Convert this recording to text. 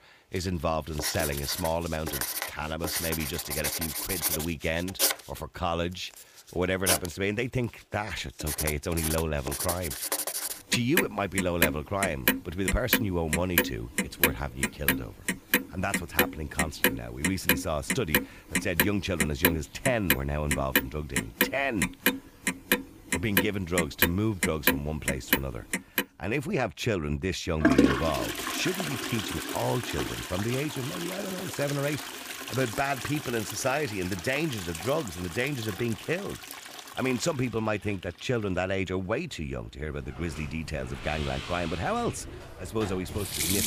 is involved in selling a small amount of cannabis maybe just to get a few quid for the weekend or for college or whatever it happens to be. and they think, gosh, it's okay, it's only low-level crime. to you, it might be low-level crime, but to be the person you owe money to, it's worth having you killed over. and that's what's happening constantly now. we recently saw a study that said young children as young as 10 were now involved in drug dealing. 10! We're being given drugs to move drugs from one place to another. And if we have children this young being involved, should we be teaching all children from the age of maybe, I don't know, seven or eight, about bad people in society and the dangers of drugs and the dangers of being killed? I mean, some people might think that children that age are way too young to hear about the grisly details of gangland crime, but how else, I suppose, are we supposed to